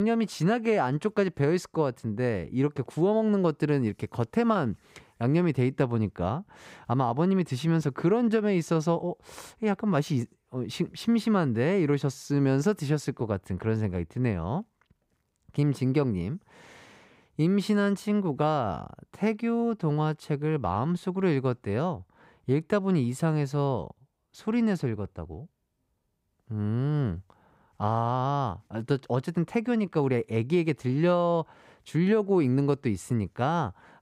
진하게 안쪽까지 배어 있을 것 같은데 이렇게 구워 먹는 것들은 이렇게 겉에만. 양념이 돼 있다 보니까 아마 아버님이 드시면서 그런 점에 있어서 어 약간 맛이 있, 어, 시, 심심한데 이러셨으면서 드셨을 것 같은 그런 생각이 드네요 김진경 님 임신한 친구가 태교 동화책을 마음속으로 읽었대요 읽다 보니 이상해서 소리내서 읽었다고 음아 어쨌든 태교니까 우리 아기에게 들려 줄려고 읽는 것도 있으니까